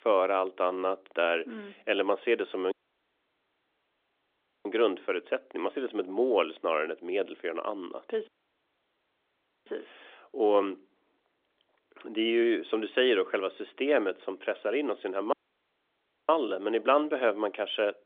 före allt annat där mm. eller man ser det som en grundförutsättning. Man ser det som ett mål snarare än ett medel för något annat. Precis. Och. Det är ju som du säger då själva systemet som pressar in oss i den här mallen, men ibland behöver man kanske